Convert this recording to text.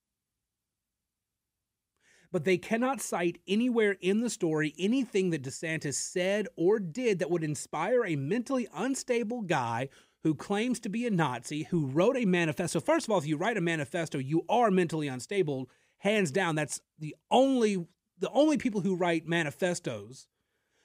But they cannot cite anywhere in the story anything that DeSantis said or did that would inspire a mentally unstable guy who claims to be a Nazi, who wrote a manifesto. First of all, if you write a manifesto, you are mentally unstable. Hands down, that's the only, the only people who write manifestos